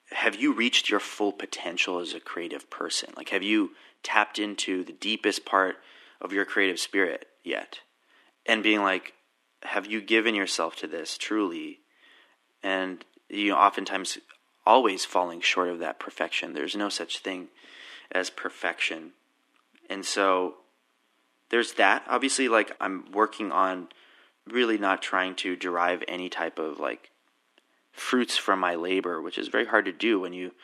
have you reached your full potential as a creative person like have you tapped into the deepest part of your creative spirit yet and being like have you given yourself to this truly and you know oftentimes always falling short of that perfection there's no such thing as perfection and so there's that obviously like i'm working on really not trying to derive any type of like fruits from my labor which is very hard to do when you